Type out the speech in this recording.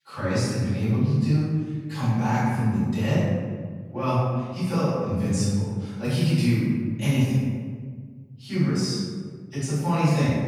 Christ, had been able to do come back from the dead. Well, he felt invincible, like he could do anything. Hubris. It's a funny thing.